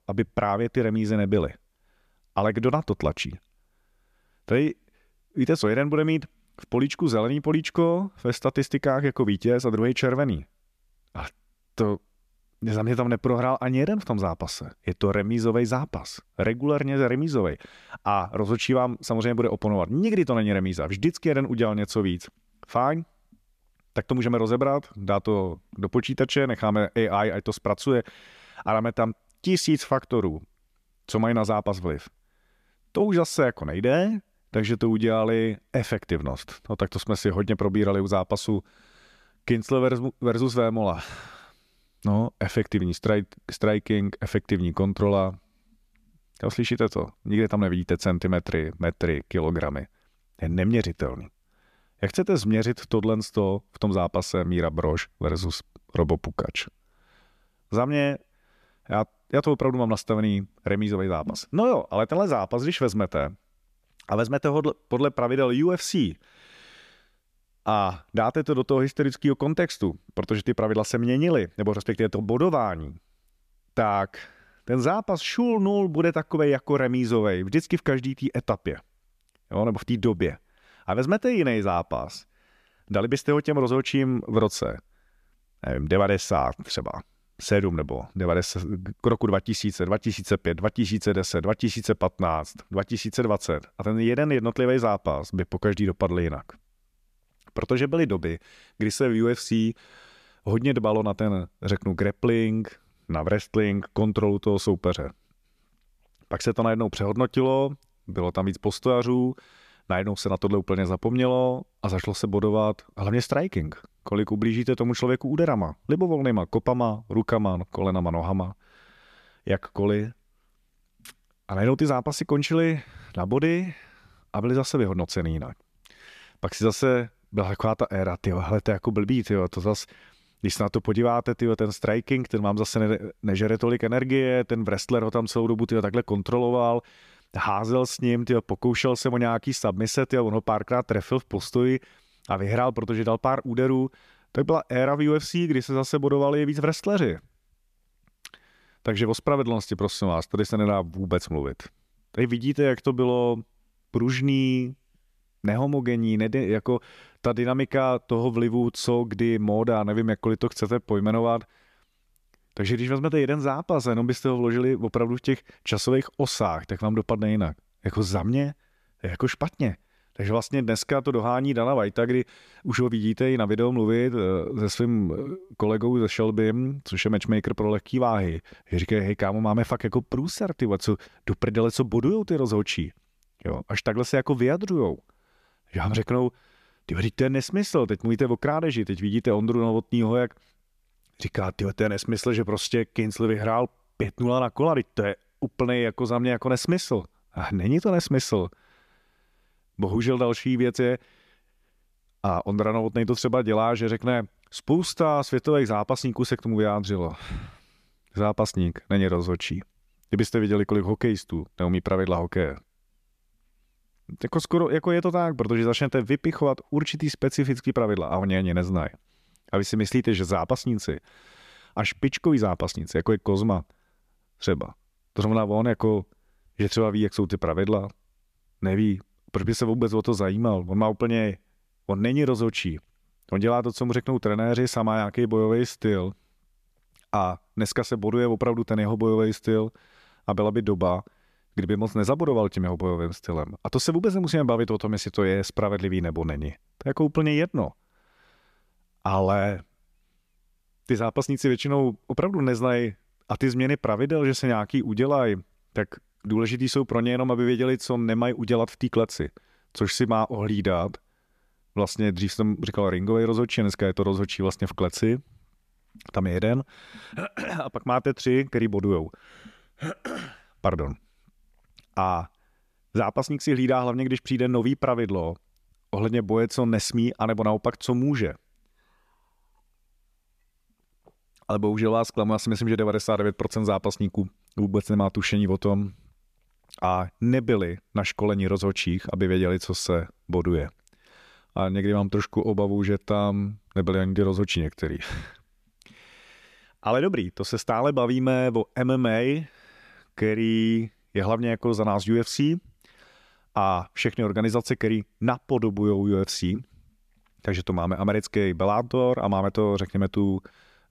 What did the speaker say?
aby právě ty remízy nebyly. Ale kdo na to tlačí? Tady, víte co, jeden bude mít v políčku zelený políčko, ve statistikách jako vítěz a druhý červený. A to za mě tam neprohrál ani jeden v tom zápase. Je to remízový zápas. Regulárně remízový. A rozhodčí vám samozřejmě bude oponovat. Nikdy to není remíza. Vždycky jeden udělal něco víc. Fajn. Tak to můžeme rozebrat. Dá to do počítače. Necháme AI, ať to zpracuje. A dáme tam tisíc faktorů, co mají na zápas vliv. To už zase jako nejde, takže to udělali efektivnost. No tak to jsme si hodně probírali u zápasu Kincle versus Vémola. No, efektivní strik, striking, efektivní kontrola. Jo, slyšíte to? Nikde tam nevidíte centimetry, metry, kilogramy. Je neměřitelný. Jak chcete změřit tohle v tom zápase Míra Brož versus Robo Pukač? Za mě, já, já to opravdu mám nastavený remízový zápas. No jo, ale tenhle zápas, když vezmete, a vezmete ho podle pravidel UFC a dáte to do toho historického kontextu, protože ty pravidla se měnily, nebo respektive je to bodování, tak ten zápas Šul 0 bude takový jako remízový, vždycky v každý té etapě, jo, nebo v té době. A vezmete jiný zápas, dali byste ho těm rozhodčím v roce, nevím, 90 třeba serum nebo 90, k roku 2000, 2005, 2010, 2015, 2020 a ten jeden jednotlivý zápas by po každý dopadl jinak. Protože byly doby, kdy se v UFC hodně dbalo na ten, řeknu, grappling, na wrestling, kontrolu toho soupeře. Pak se to najednou přehodnotilo, bylo tam víc postojařů, najednou se na tohle úplně zapomnělo a zašlo se bodovat hlavně striking, kolik ublížíte tomu člověku úderama, nebo volnýma kopama, rukama, kolenama, nohama, jakkoliv. A najednou ty zápasy končily na body a byly zase vyhodnoceny jinak. Pak si zase byla taková ta éra, tyhle to je jako blbý, tyho, to zase, když se na to podíváte, tyhle ten striking, ten vám zase ne, nežere tolik energie, ten wrestler ho tam celou dobu, tyjo, takhle kontroloval, házel s ním, tyho, pokoušel se o nějaký submisset, tyjo, on ho párkrát trefil v postoji, a vyhrál, protože dal pár úderů. To byla éra v UFC, kdy se zase bodovali víc vrestleři. Takže o spravedlnosti, prosím vás, tady se nedá vůbec mluvit. Tady vidíte, jak to bylo pružný, nehomogenní, ned- jako ta dynamika toho vlivu, co, kdy, moda, nevím, jakkoliv to chcete pojmenovat. Takže když vezmete jeden zápas a jenom byste ho vložili opravdu v těch časových osách, tak vám dopadne jinak. Jako za mě? Jako špatně. Takže vlastně dneska to dohání Dana Vajta, kdy už ho vidíte i na videu mluvit se svým kolegou ze Shelby, což je matchmaker pro lehký váhy. Když říká, hej kámo, máme fakt jako průsar, ty co do prdele, co bodují ty rozhočí. Jo, až takhle se jako vyjadřujou. Já vám řeknou, ty to je nesmysl, teď mluvíte o krádeži, teď vidíte Ondru Novotního, jak říká, ty to je nesmysl, že prostě Kinsley vyhrál 5-0 na kola, teď to je úplný jako za mě jako nesmysl. A není to nesmysl. Bohužel další věci. a Ondra Novotnej to třeba dělá, že řekne, spousta světových zápasníků se k tomu vyjádřilo. Zápasník není rozhodčí. Kdybyste viděli, kolik hokejistů neumí pravidla hokeje. Jako, skoro, jako je to tak, protože začnete vypichovat určitý specifický pravidla a oni ani neznají. A vy si myslíte, že zápasníci a špičkoví zápasníci, jako je Kozma třeba, to znamená on, jako, že třeba ví, jak jsou ty pravidla, neví, proč by se vůbec o to zajímal? On má úplně, on není rozhodčí. On dělá to, co mu řeknou trenéři, má nějaký bojový styl. A dneska se boduje opravdu ten jeho bojový styl a byla by doba, kdyby moc nezabodoval tím jeho bojovým stylem. A to se vůbec nemusíme bavit o tom, jestli to je spravedlivý nebo není. To je jako úplně jedno. Ale ty zápasníci většinou opravdu neznají a ty změny pravidel, že se nějaký udělají, tak důležitý jsou pro ně jenom, aby věděli, co nemají udělat v té kleci, což si má ohlídat. Vlastně dřív jsem říkal ringové rozhodčí, dneska je to rozhodčí vlastně v kleci. Tam je jeden. A pak máte tři, který bodujou. Pardon. A zápasník si hlídá hlavně, když přijde nový pravidlo ohledně boje, co nesmí, anebo naopak, co může. Ale bohužel vás klamu, já si myslím, že 99% zápasníků vůbec nemá tušení o tom, a nebyli na školení rozhodčích, aby věděli, co se boduje. A někdy mám trošku obavu, že tam nebyli ani kdy rozhodčí některý. Ale dobrý, to se stále bavíme o MMA, který je hlavně jako za nás UFC a všechny organizace, které napodobují UFC. Takže to máme americký Bellator a máme to, řekněme, tu